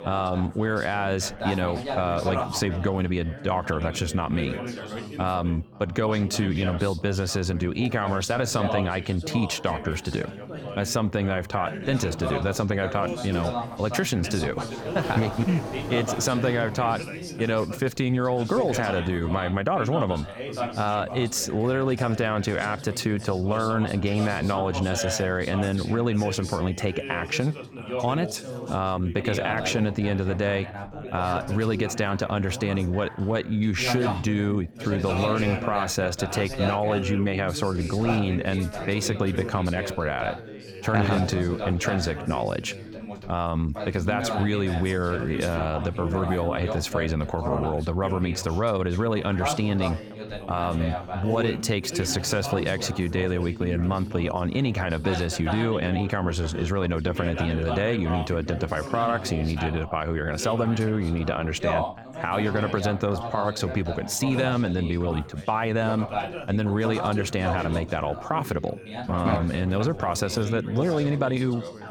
whereas, you know, uh, like say going to be a doctor, that's just not me. Um, but going to you know build businesses and do e-commerce, that is something I can teach doctors to do. That's something I've taught dentists to do. That's something I've taught you know electricians to do. it's something I've taught you know 15 year old girls how to do. My, my daughter's one of them. Uh, it's literally comes down to aptitude to learn and gain that knowledge necessary and then really most importantly, take action on it um, because action at the end of the day, uh, really gets down to understanding what what you should do through the learning process to take knowledge you may have sort of gleaned and basically become an expert at it Turn uh-huh. it into intrinsic knowledge um, because that's really where uh, the proverbial I hate this phrase in the corporate world, the rubber meets the road is really understanding, um what it takes to successfully execute daily weekly and monthly on any kind of business you do and e-commerce is, is really no different at the end of the day you need to identify products you need to identify who you're going to sell them to you need to understand how you're going to present those products so people can see them and then be willing to buy them and then really understand how to make that all profitable um, right. and those are processes that literally anybody who